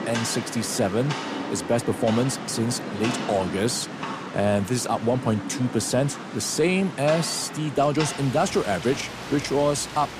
It's best performance since late August and this is up 1.2%, the same as the Dow Jones Industrial Average which was up